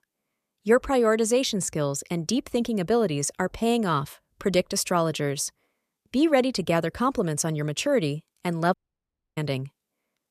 Your prioritization skills and deep thinking abilities are paying off, predict astrologers. Be ready to gather compliments on your maturity and level understanding.